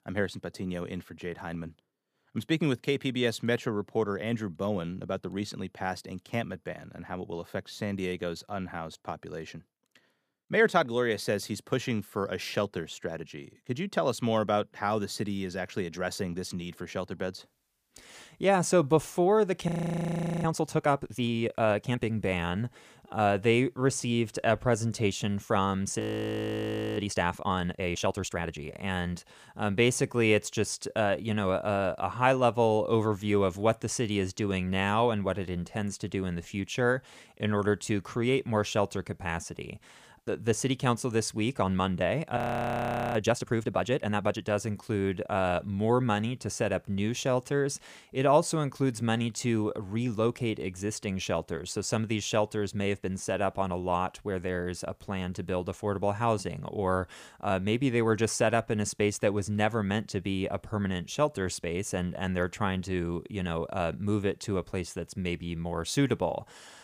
I'm Harrison Patino, in for Jade Heinemann. I'm speaking with KPBS Metro reporter Andrew Bowen about the recently passed encampment ban and how it will affect San Diego's unhoused population. Mayor Todd Gloria says he's pushing for a shelter strategy. Could you tell us more about how the city is actually addressing this need for shelter beds? Yeah, so before the council took up the uh, camping ban, uh, they received a presentation from city staff on a shelter strategy. And um, basically it's just uh, you know a, a high level overview of what the city is doing now and what it intends to do in the future in order to create more shelter capacity. The City council this week on Monday uh, just approved a budget and that budget does include uh, more money to set up new shelters. It also includes money to relocate existing shelters. So some of these shelters may have been set up on a lot where there's a plan to build affordable housing or uh, maybe they were just set up in a space that was never meant to be a permanent shelter space and, and they're trying to you know uh, move it to a place that's maybe more suitable.